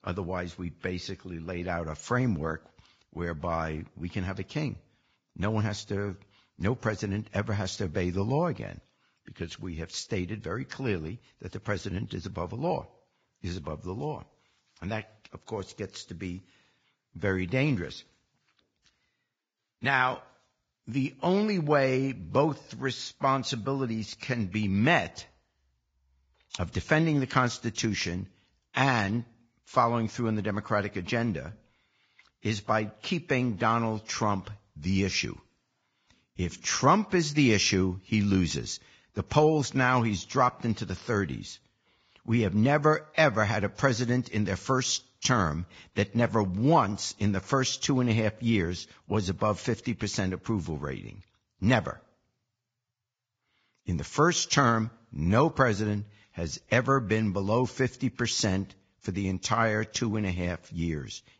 Otherwise, we basically laid out a framework whereby we can have a king. No one has to no president ever has to obey the law again because we have stated very clearly that the president is above the law, is above the law. And that of course gets to be very dangerous. Now, the only way both responsibilities can be met of defending the constitution and following through on the democratic agenda is by keeping Donald Trump the issue. If Trump is the issue, he loses. The polls now, he's dropped into the 30s. We have never, ever had a president in their first term that never once in the first two and a half years was above 50% approval rating. Never. In the first term, no president has ever been below 50%. For the entire two and a half years